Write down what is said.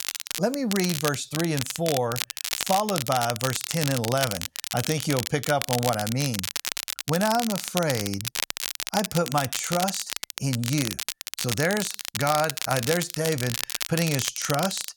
Let me read verse 3 and 4, followed by verse 10 and 11. I think you'll pick up on what I mean. When I'm afraid, I put my trust in you. So there's God, uh, there's David. Putting his trust